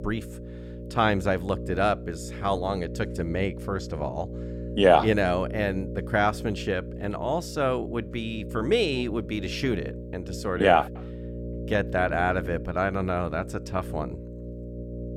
brief times i've looked it up is how long it took to make first of all yeah you know and the craftsmanship and also would be for me would be to shoot it and to sort of yeah get that out of it but i don't know that's a tough one